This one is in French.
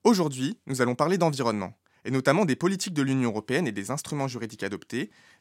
Aujourd'hui, nous allons parler d'environnement et notamment des politiques de l'Union européenne et des instruments juridiques adoptés